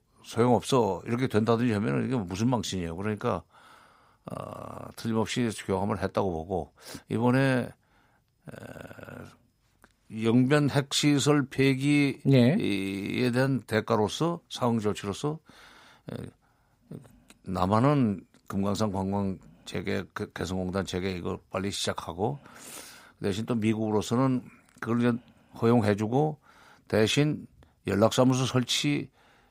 소용없어. 이렇게 된다든지 하면 이게 무슨 망신이에요. 그러니까, 어, 틀림없이 교감을 했다고 보고, 이번에, 에, 영변 핵시설 폐기에 네. 대한 대가로서 상황 조치로서 남한은 금강산 관광 재개 개성공단 재개 이거 빨리 시작하고 대신 또 미국으로서는 그걸 좀 허용해주고 대신 연락사무소 설치